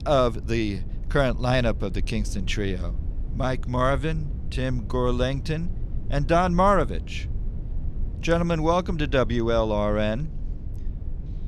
of the current lineup of the Kingston Trio. Mike Marvin, Tim Gorlangton, and Don Marovich. Gentlemen, welcome to WLRN.